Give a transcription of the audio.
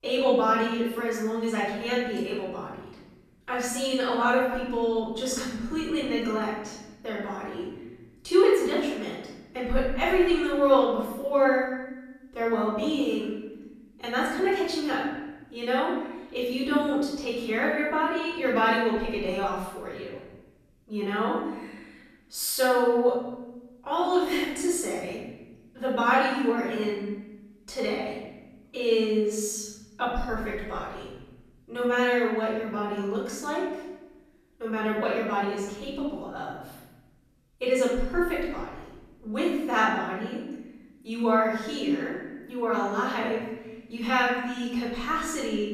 able bodied for as long as I can be able bodied. I've seen a lot of people just completely neglect their body to its detriment and put everything in the world before their well being. And that's kind of catching up, you know? If you don't take care of your body, your body will pick a day off for you, you know? So, all of that to say, the body you are in today is a perfect body. No matter what your body looks like, no matter what your body is capable of, it is a perfect body. With that body, you are here, you are alive. You have the capacity